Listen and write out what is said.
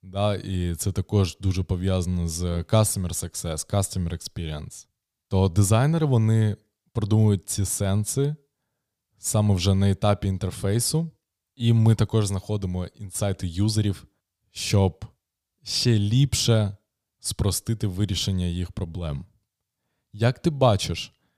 Да, і це також дуже пов'язано з customer success, customer experience. То дизайнери вони продумують ці сенси саме вже на етапі інтерфейсу, і ми також знаходимо інсайти юзерів. Щоб ще ліпше спростити вирішення їх проблем. Як ти бачиш,